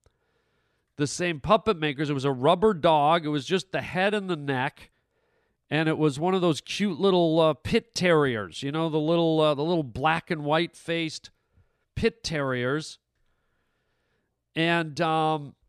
the same puppet makers. It was a rubber dog. It was just the head and the neck and it was one of those cute little uh, pit terriers you know the little uh, the little black and white faced pit terriers and um,